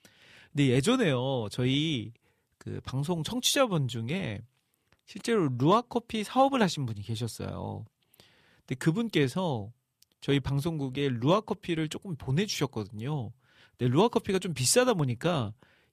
근데 예전에요, 저희 그 방송 청취자분 중에 실제로 루아 커피 사업을 하신 분이 계셨어요. 근데 그분께서 저희 방송국에 루아 커피를 조금 보내주셨거든요. 근데 루아 커피가 좀 비싸다 보니까,